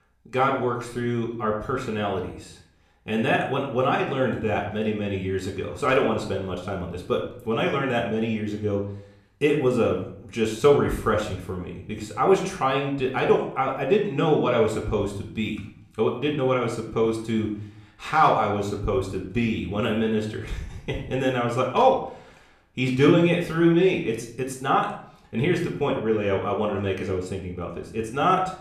God works through our personalities, and that when when I learned that many many years ago. So I don't want to spend much time on this, but when I learned that many years ago it was a just so refreshing for me because i was trying to i don't i, I didn't know what i was supposed to be i w- didn't know what i was supposed to how i was supposed to be when i ministered and then i was like oh he's doing it through me it's it's not and here's the point really i, I wanted to make as i was thinking about this it's not